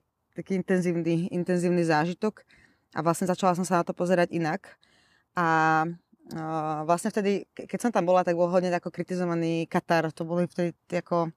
e, taký intenzívny, intenzívny zážitok a vlastne začala som sa na to pozerať inak. A e, vlastne vtedy, keď som tam bola, tak bol hodne kritizovaný Katar. To boli vtedy